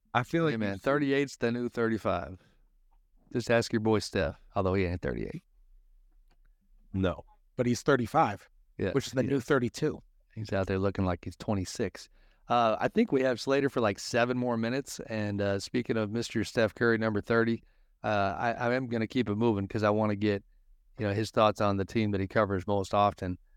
I feel like hey man, 38's the new 35. Just ask your boy, Steph, although he ain't 38. No. But he's thirty-five, yes. which is the yes. new thirty-two. He's exactly. out there looking like he's twenty-six. Uh, I think we have Slater for like seven more minutes. And uh, speaking of Mister Steph Curry, number thirty, uh, I, I am going to keep it moving because I want to get, you know, his thoughts on the team that he covers most often.